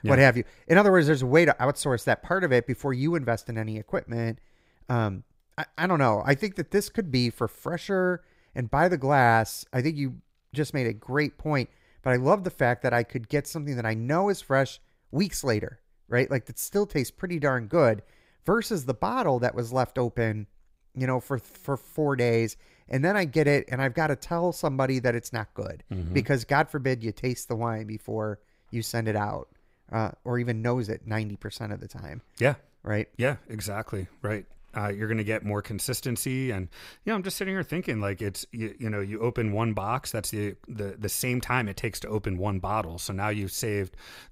what have you. In other words, there's a way to outsource that part of it before you invest in any equipment. Um, I, I don't know. I think that this could be for fresher and by the glass. I think you just made a great point, but I love the fact that I could get something that I know is fresh weeks later, right? Like that still tastes pretty darn good. Versus the bottle that was left open, you know, for for four days, and then I get it, and I've got to tell somebody that it's not good mm-hmm. because God forbid you taste the wine before you send it out, uh, or even knows it ninety percent of the time. Yeah. Right. Yeah. Exactly. Right. Uh, you're gonna get more consistency, and you know, I'm just sitting here thinking like it's you, you know, you open one box, that's the the the same time it takes to open one bottle, so now you've saved